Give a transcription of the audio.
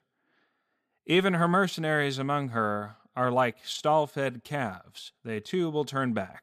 Even her mercenaries among her. Are like stall fed calves, they too will turn